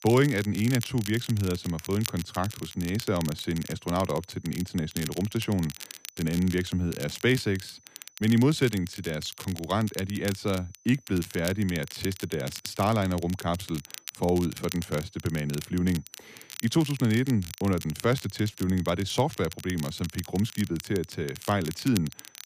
Boeing er den ene af to virksomheder, som har fået en kontrakt hos NASA om at sende astronauter op til den internationale rumstation. Den anden virksomhed er SpaceX, men i modsætning til deres konkurrent er de altså ikke blevet færdige med at teste deres Starliner-rumkapsel forud for den første bemandede flyvning. I 2019 under den første testflyvning var det softwareproblemer, som fik rumskibet til at tage fejl af tiden